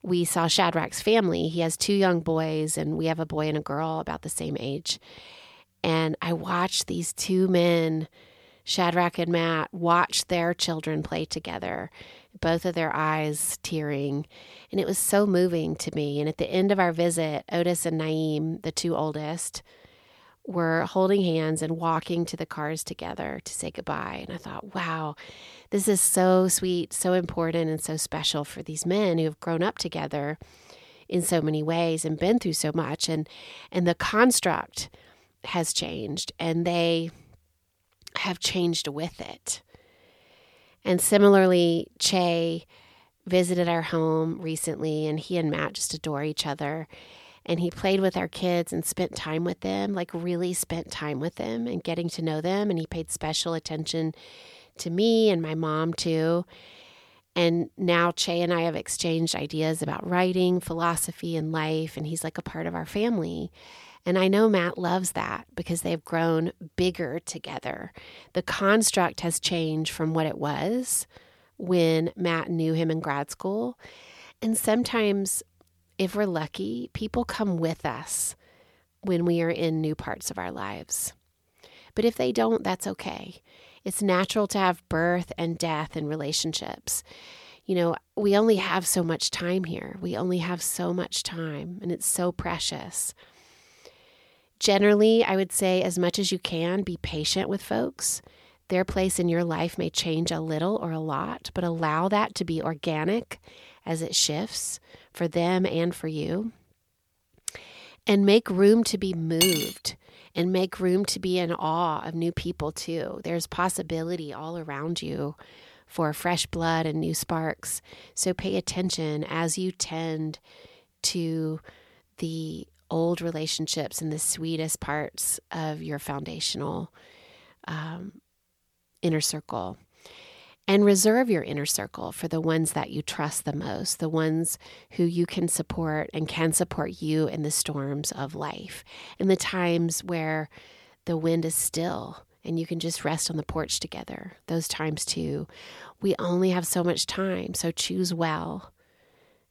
we saw Shadrach's family. He has two young boys, and we have a boy and a girl about the same age. And I watched these two men, Shadrach and Matt, watch their children play together, both of their eyes tearing. And it was so moving to me. And at the end of our visit, Otis and Naeem, the two oldest, were holding hands and walking to the cars together to say goodbye, and I thought, "Wow, this is so sweet, so important, and so special for these men who have grown up together in so many ways and been through so much, and and the construct has changed, and they have changed with it." And similarly, Che visited our home recently, and he and Matt just adore each other. And he played with our kids and spent time with them, like really spent time with them and getting to know them. And he paid special attention to me and my mom, too. And now Che and I have exchanged ideas about writing, philosophy, and life. And he's like a part of our family. And I know Matt loves that because they've grown bigger together. The construct has changed from what it was when Matt knew him in grad school. And sometimes, if we're lucky, people come with us when we are in new parts of our lives. But if they don't, that's okay. It's natural to have birth and death in relationships. You know, we only have so much time here. We only have so much time, and it's so precious. Generally, I would say, as much as you can, be patient with folks. Their place in your life may change a little or a lot, but allow that to be organic as it shifts for them and for you. And make room to be moved and make room to be in awe of new people, too. There's possibility all around you for fresh blood and new sparks. So pay attention as you tend to the old relationships and the sweetest parts of your foundational. Um, Inner circle and reserve your inner circle for the ones that you trust the most, the ones who you can support and can support you in the storms of life and the times where the wind is still and you can just rest on the porch together. Those times, too. We only have so much time, so choose well.